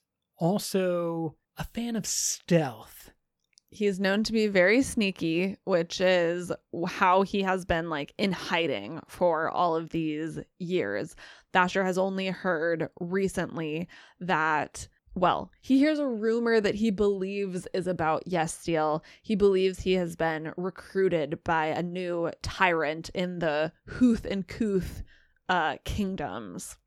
also a fan of stealth he's known to be very sneaky which is how he has been like in hiding for all of these years thatcher has only heard recently that well he hears a rumor that he believes is about yes steel he believes he has been recruited by a new tyrant in the hooth and kooth uh kingdoms